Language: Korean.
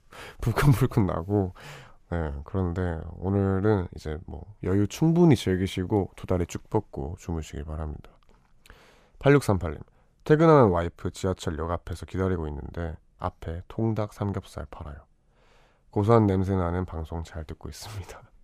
불끈불끈 나고. 네 그런데 오늘은 이제 뭐 여유 충분히 즐기시고 두 다리 쭉 뻗고 주무시길 바랍니다 8638님 퇴근하는 와이프 지하철역 앞에서 기다리고 있는데 앞에 통닭 삼겹살 팔아요 고소한 냄새 나는 방송 잘 듣고 있습니다